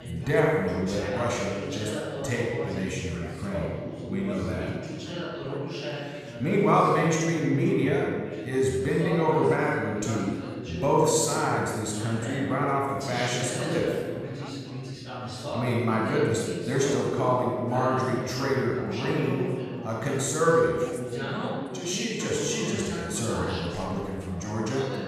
definitely let russia just take the nation of ukraine we know that meanwhile the mainstream media is bending over backward to both sides of this country right off the fascist cliff I mean, my goodness, they're still calling Marjorie Trader Green a conservative. She's just She's just a conservative Republican from Georgia.